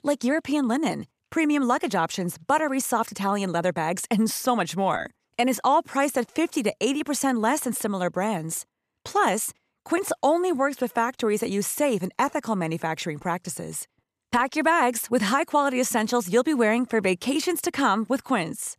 like European linen, premium luggage options, buttery soft Italian leather bags, and so much more. And is all priced at 50 to 80% less than similar brands. Plus, Quince only works with factories that use safe and ethical manufacturing practices. Pack your bags with high-quality essentials you'll be wearing for vacations to come with Quince.